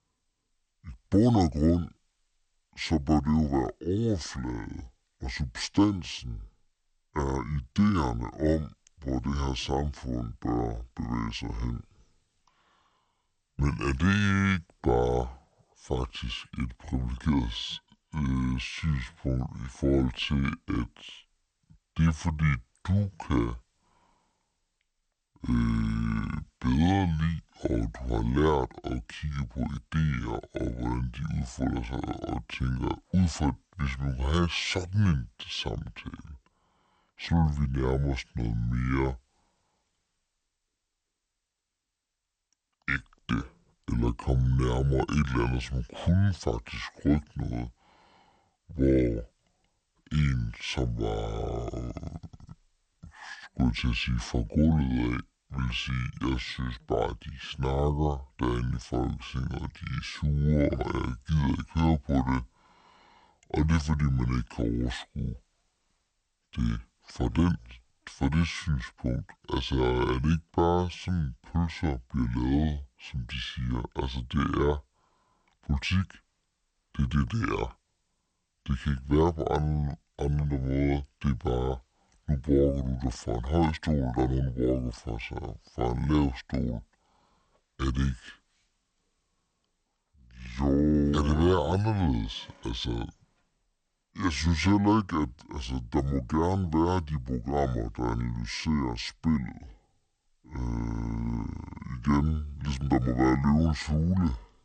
I bund og grund, så bør det jo være overfladen og substansen er idéerne om, hvor det her samfund bør bevæge sig hen. Men er det ikke bare faktisk et privilegeret øh, synspunkt i forhold til, at det er fordi du kan øh, bedre lide, og du har lært at kigge på idéer, og hvordan de udfordrer sig, og tænker, ud fra, hvis man kunne have sådan en samtale, så ville vi nærme os noget mere ægte, eller komme nærmere et eller andet, som kunne faktisk rykke noget, hvor en, som var skulle jeg til at sige fra gulvet af, vil sige jeg synes bare, at de snakker derinde i Folketinget, og de er sure, og jeg gider ikke høre på det, og det er fordi man ikke kan overskue det for, den, for, det synspunkt. Altså, er det ikke bare sådan, pølser bliver lavet, som de siger? Altså, det er politik. Det er det, det er. Det kan ikke være på andre, andre måde. Det er bare, nu brokker du dig for en høj stol, der er nogen, brokker for sig for en lav stol. Er det ikke... Jo... Er det være anderledes? Altså, jeg synes heller ikke, at altså, der må gerne være de programmer, der analyserer spillet. Øh, igen, ligesom der må være løvens hule.